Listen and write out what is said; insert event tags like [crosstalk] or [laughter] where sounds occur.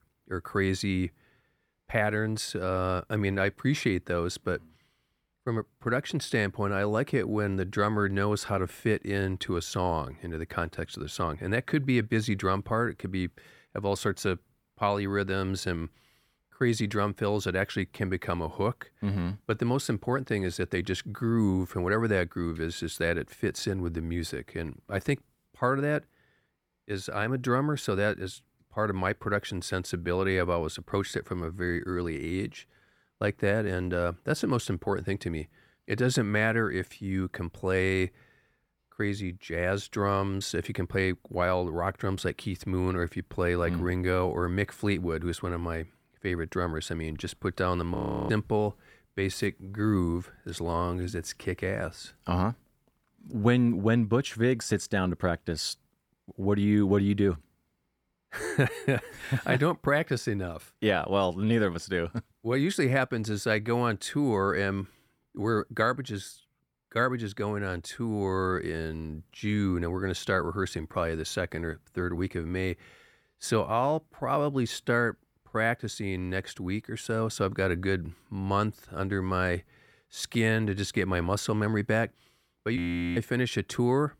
or crazy patterns. Uh, I mean, I appreciate those, but from a production standpoint, I like it when the drummer knows how to fit into a song, into the context of the song. And that could be a busy drum part, it could be have all sorts of polyrhythms and. Crazy drum fills that actually can become a hook. Mm-hmm. But the most important thing is that they just groove, and whatever that groove is, is that it fits in with the music. And I think part of that is I'm a drummer, so that is part of my production sensibility. I've always approached it from a very early age like that. And uh, that's the most important thing to me. It doesn't matter if you can play crazy jazz drums, if you can play wild rock drums like Keith Moon, or if you play like mm. Ringo or Mick Fleetwood, who's one of my favorite drummers. I mean just put down the most simple, basic groove as long as it's kick ass. Uh-huh. When when Butch Vig sits down to practice, what do you what do you do? [laughs] I don't [laughs] practice enough. Yeah, well neither of us do. [laughs] what usually happens is I go on tour and we're garbage is garbage is going on tour in June and we're gonna start rehearsing probably the second or third week of May. So I'll probably start Practicing next week or so. So I've got a good month under my skin to just get my muscle memory back. But usually, I finish a tour,